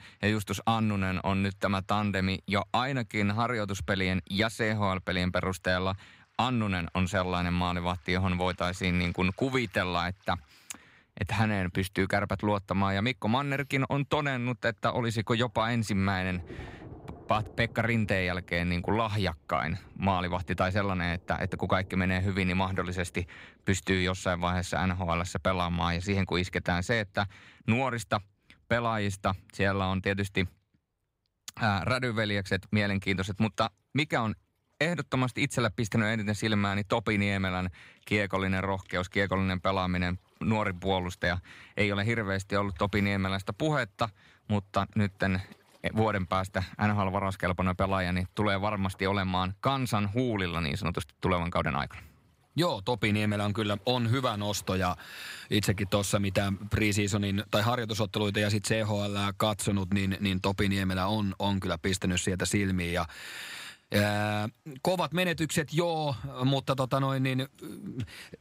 ja Justus Annunen on nyt tämä tandemi. Jo ainakin harjoituspelien ja CHL-pelien perusteella Annunen on sellainen maalivahti, johon voitaisiin niin kuin kuvitella, että että häneen pystyy kärpät luottamaan. Ja Mikko Mannerkin on todennut, että olisiko jopa ensimmäinen Pekka Rinteen jälkeen niin kuin lahjakkain maalivahti tai sellainen, että, että, kun kaikki menee hyvin, niin mahdollisesti pystyy jossain vaiheessa nhl pelaamaan. Ja siihen kun isketään se, että nuorista pelaajista siellä on tietysti rädyveljekset mielenkiintoiset, mutta mikä on ehdottomasti itsellä pistänyt eniten silmääni niin Topi Niemelän kiekollinen rohkeus, kiekollinen pelaaminen, nuori puolustaja. Ei ole hirveästi ollut Topi Niemelästä puhetta, mutta nyt vuoden päästä NHL-varauskelpoinen pelaaja tulee varmasti olemaan kansan huulilla niin sanotusti tulevan kauden aikana. Joo, Topiniemellä on kyllä on hyvä nosto ja itsekin tuossa mitä preseasonin tai harjoitusotteluita ja sitten CHL katsonut, niin, niin Topiniemellä on, on kyllä pistänyt sieltä silmiin ja, Kovat menetykset, joo, mutta tota noin, niin,